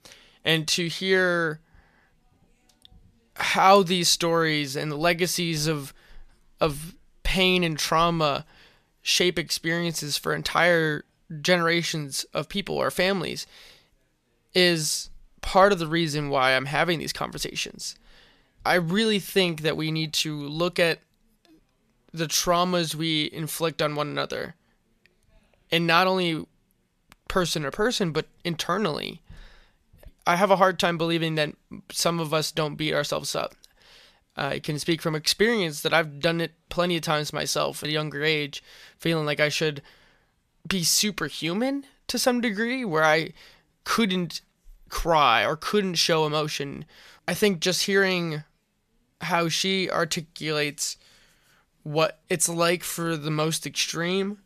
and to hear how these stories and the legacies of, of pain and trauma shape experiences for entire generations of people or families is part of the reason why i'm having these conversations i really think that we need to look at the traumas we inflict on one another and not only person to person, but internally. I have a hard time believing that some of us don't beat ourselves up. Uh, I can speak from experience that I've done it plenty of times myself at a younger age, feeling like I should be superhuman to some degree where I couldn't cry or couldn't show emotion. I think just hearing how she articulates what it's like for the most extreme.